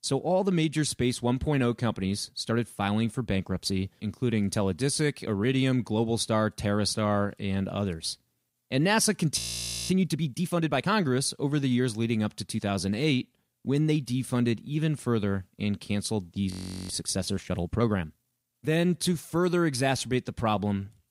so all the major space 1.0 companies started filing for bankruptcy including Teledisic, iridium globalstar terrastar and others and nasa continued to be defunded by congress over the years leading up to 2008 when they defunded even further and canceled the successor shuttle program. Then, to further exacerbate the problem,